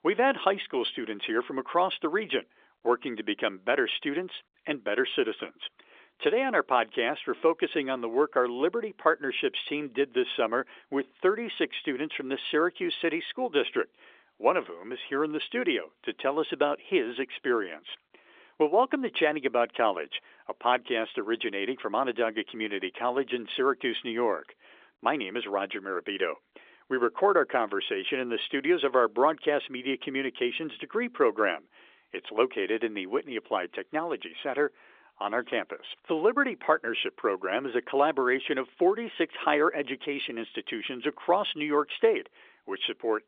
we've had high school students here from across the region working to become better students and better citizens. Today on our podcast, we're focusing on the work our Liberty Partnerships team did this summer with 36 students from the Syracuse City School District, one of whom is here in the studio to tell us about his experience. Well, welcome to Chatting About College, a podcast originating from Onondaga Community College in Syracuse, New York. My name is Roger Mirabito. We record our conversation in the studios of our Broadcast Media Communications degree program. It's located in the Whitney Applied Technology Center. On our campus. The Liberty Partnership Program is a collaboration of 46 higher education institutions across New York State, which support